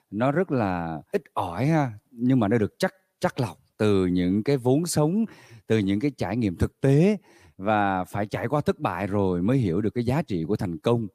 nó rất là ít ỏi ha nhưng mà nó được chắc chắc lọc từ những cái vốn sống từ những cái trải nghiệm thực tế và phải trải qua thất bại rồi mới hiểu được cái giá trị của thành công